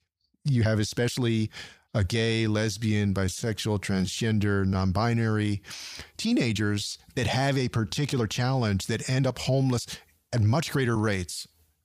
you have especially. A gay, lesbian, bisexual, transgender, non-binary teenagers that have a particular challenge that end up homeless at much greater rates